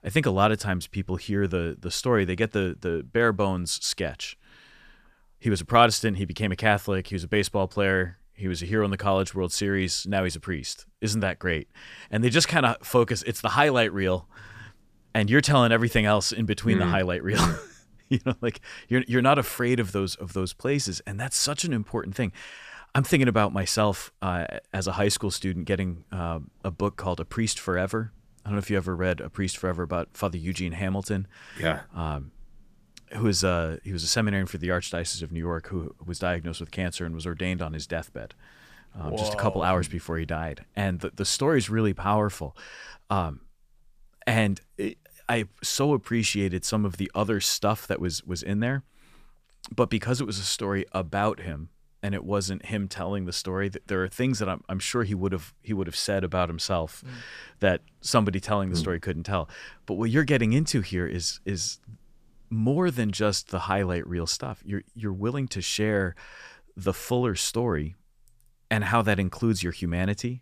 I think a lot of times people hear the the story, they get the the bare bones sketch. He was a Protestant. He became a Catholic. He was a baseball player he was a hero in the college world series now he's a priest isn't that great and they just kind of focus it's the highlight reel and you're telling everything else in between mm-hmm. the highlight reel you know like you're, you're not afraid of those of those places and that's such an important thing i'm thinking about myself uh, as a high school student getting uh, a book called a priest forever i don't know if you ever read a priest forever about father eugene hamilton yeah um, who is a, he was a seminarian for the Archdiocese of New York who, who was diagnosed with cancer and was ordained on his deathbed, um, just a couple hours before he died. And the, the story is really powerful, um, and it, I so appreciated some of the other stuff that was was in there, but because it was a story about him and it wasn't him telling the story, there are things that I'm, I'm sure he would have he would have said about himself mm. that somebody telling the story mm. couldn't tell. But what you're getting into here is is more than just the highlight real stuff. You're you're willing to share the fuller story and how that includes your humanity,